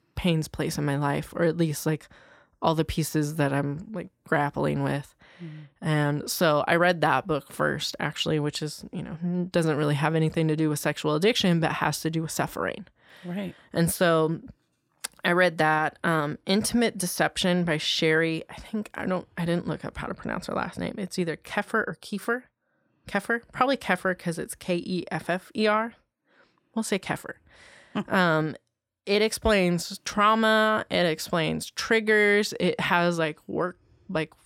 Pain's place in my life, or at least like all the pieces that I'm like grappling with. Mm-hmm. And so I read that book first, actually, which is, you know, doesn't really have anything to do with sexual addiction, but has to do with suffering. Right. And so I read that. Um, Intimate Deception by Sherry, I think I don't I didn't look up how to pronounce her last name. It's either Keffer or Kiefer. Kefir, probably Kefir Keffer, Probably Keffer because it's k e f f e r. We'll say Keffer. um, it explains trauma. It explains triggers. It has like work like